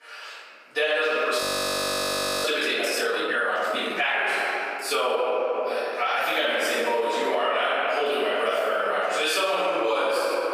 that doesn't precipitate necessarily Aaron Rodgers leaving the Packers, so uh, I think I'm in the same boat as you are. I'm not holding my breath for Aaron Rodgers. As someone who was